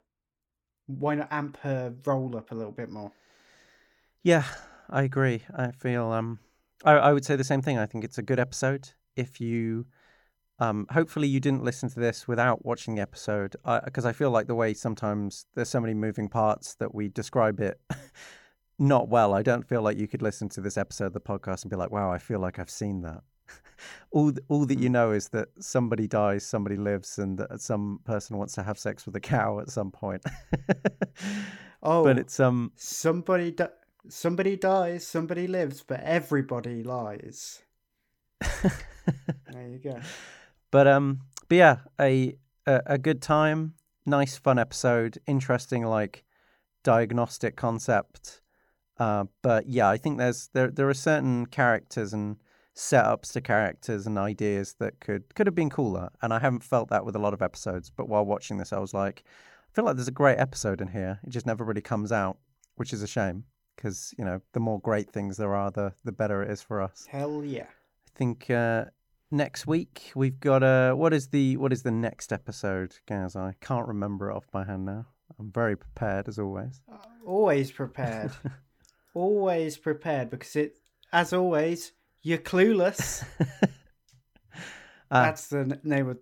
Why not amp her roll up a little bit more? Yeah, I agree. I feel um I, I would say the same thing. I think it's a good episode. If you, um, hopefully, you didn't listen to this without watching the episode, because I, I feel like the way sometimes there's so many moving parts that we describe it not well. I don't feel like you could listen to this episode of the podcast and be like, "Wow, I feel like I've seen that." all all that you know is that somebody dies, somebody lives, and that some person wants to have sex with a cow at some point. oh, but it's um somebody. Di- Somebody dies, somebody lives, but everybody lies. there you go. But um, but yeah, a, a a good time, nice, fun episode, interesting, like diagnostic concept. Uh, but yeah, I think there's there there are certain characters and setups to characters and ideas that could could have been cooler. And I haven't felt that with a lot of episodes. But while watching this, I was like, I feel like there's a great episode in here. It just never really comes out, which is a shame. Because you know, the more great things there are, the, the better it is for us. Hell yeah! I think uh, next week we've got a. Uh, what is the what is the next episode, Gaz? I can't remember it off by hand now. I'm very prepared as always. Uh, always prepared, always prepared. Because it, as always, you're clueless. uh, That's the name of